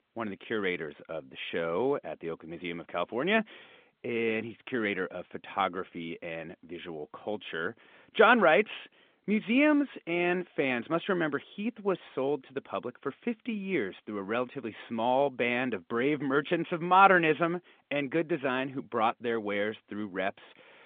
one of the curators of the show at the Oakland Museum of California. And he's curator of photography and visual culture. John writes. Museums and fans must remember Heath was sold to the public for 50 years through a relatively small band of brave merchants of modernism and good design who brought their wares through reps.